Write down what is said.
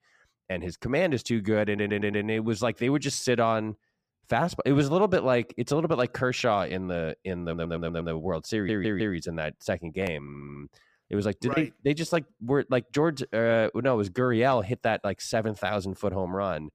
and his command is too good. And it was like they would just sit on fastball. It was a little bit like it's a little bit like Kershaw in the in the World Series in that second game. It was like did right. they, they just like were like George? uh No, it was Guriel hit that like seven thousand foot home run,